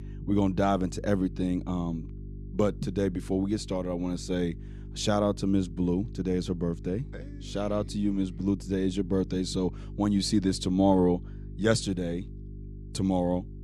We're gonna dive into everything. Um, but today, before we get started, I want to say a shout out to Miss Blue. Today is her birthday. Hey. Shout out to you, Miss Blue. Today is your birthday. So when you see this tomorrow, yesterday, tomorrow